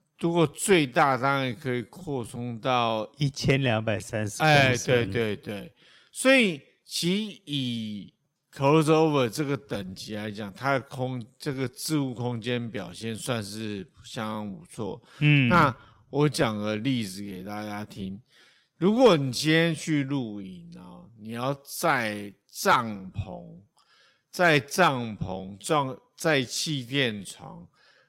如果最大当然可以扩充到一千两百三十公升、哎。对对对。所以其实以 crossover 这个等级来讲，它的空这个置物空间表现算是相当不错。嗯，那我讲个例子给大家听。如果你今天去露营哦，你要在帐篷。在帐篷、装在气垫床